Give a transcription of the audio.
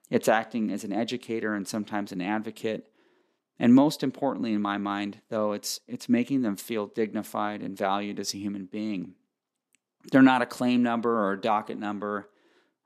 It's acting as an educator and sometimes an advocate. And most importantly, in my mind, though it's it's making them feel dignified and valued as a human being. They're not a claim number or a docket number.